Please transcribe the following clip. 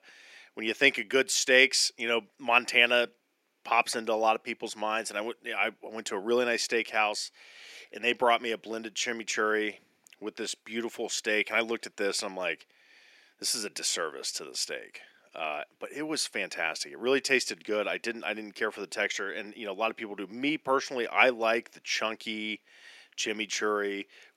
when you think of good steaks, you know Montana pops into a lot of people's minds. And I went I went to a really nice steakhouse, and they brought me a blended chimichurri with this beautiful steak, and I looked at this, and I'm like, this is a disservice to the steak. Uh, but it was fantastic. It really tasted good. I didn't. I didn't care for the texture. And you know, a lot of people do. Me personally, I like the chunky chimichurri